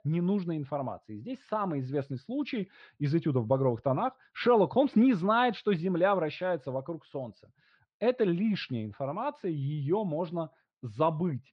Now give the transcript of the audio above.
ненужной информации. Здесь самый известный случай из этюдов в багровых тонах. Шерлок Холмс не знает, что Земля вращается вокруг Солнца. Это лишняя информация, ее можно